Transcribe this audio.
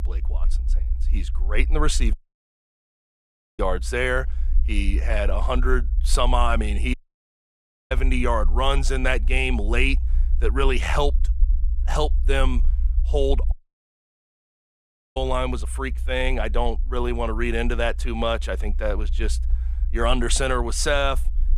Blake Watson's hands. He's great in the receiving yards there. He had 100 some. I mean, he 70-yard runs in that game late that really helped help them hold goal line was a freak thing. I don't really want to read into that too much. I think that was just your under center with